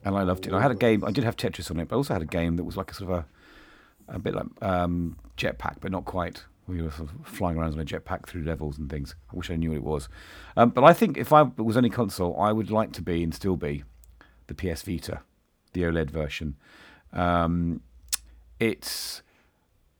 and I loved it. I had a game. I did have Tetris on it, but I also had a game that was like a sort of a, a bit like um, jetpack, but not quite. We were sort of flying around on a jetpack through levels and things. I wish I knew what it was. Um, but I think if I it was any console, I would like to be and still be the PS Vita, the OLED version. Um, it's.